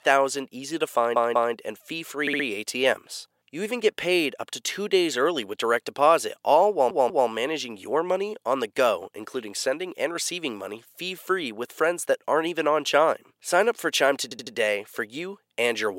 easy to find and fee free ATMs. You even get paid up to 2 days early with direct deposit, all while managing your money on the go, including sending and receiving money fee-free with friends that aren't even on chime. Sign up for Chime today for you and your